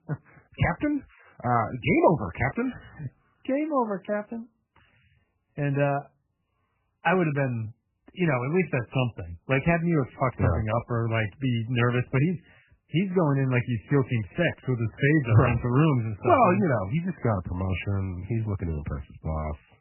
Captain? Uh, game over, Captain. Game over, Captain. And uh, I would have been, you know, at least that's something. Like, have Neelix fuck something yeah. up or, like, be nervous, but he's... He's going in like he's SEAL Team Six with his phaser right. into rooms and stuff. Well, you know, he just got a promotion. He's looking to impress his boss.